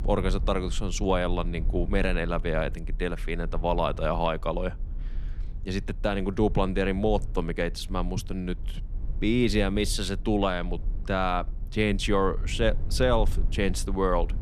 organisaatio tarkoitus on suojella niin mereneläviä ja etenkin delfiineitä, valaita ja haikaloja. Ja sitten tämä niin Duplantierin motto, mikä itse asiassa mä muistan nyt biisiä, missä se tulee, mutta tämä Change Your se- Self, Change the World